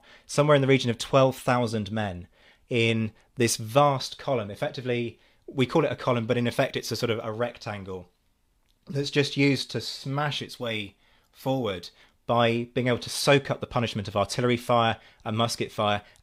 somewhere in the region of twelve thousand men in this vast column. effectively, we call it a column, but in effect, it's a sort of a rectangle that's just used to smash its way forward. By being able to soak up the punishment of artillery fire and musket fire,